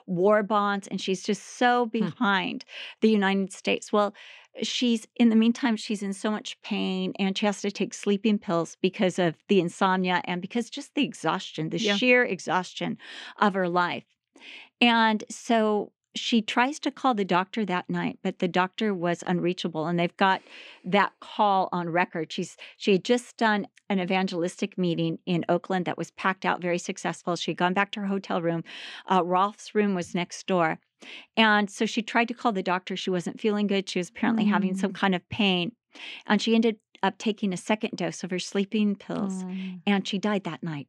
war bonds, and she's just so behind huh. the United States. Well, she's in the meantime, she's in so much pain, and she has to take sleeping pills because of the insomnia and because just the exhaustion, the yeah. sheer exhaustion of her life. And so, she tries to call the doctor that night but the doctor was unreachable and they've got that call on record she's she had just done an evangelistic meeting in oakland that was packed out very successful she'd gone back to her hotel room uh, rolf's room was next door and so she tried to call the doctor she wasn't feeling good she was apparently mm-hmm. having some kind of pain and she ended up taking a second dose of her sleeping pills mm. and she died that night